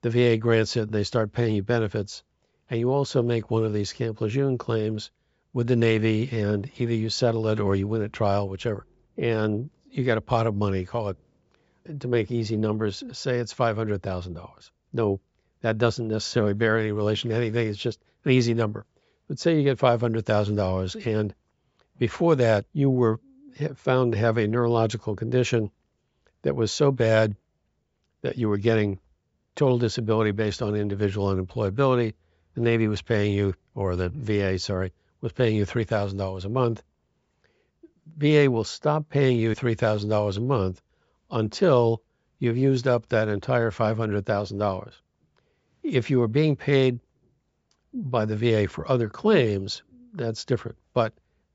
the VA grants it; and they start paying you benefits, and you also make one of these Camp Lejeune claims with the Navy, and either you settle it or you win at trial, whichever. And you get a pot of money. Call it to make easy numbers; say it's five hundred thousand dollars. No, that doesn't necessarily bear any relation to anything. It's just an easy number. But say you get five hundred thousand dollars, and before that, you were found to have a neurological condition that was so bad. That you were getting total disability based on individual unemployability. The Navy was paying you, or the VA, sorry, was paying you $3,000 a month. VA will stop paying you $3,000 a month until you've used up that entire $500,000. If you are being paid by the VA for other claims, that's different. But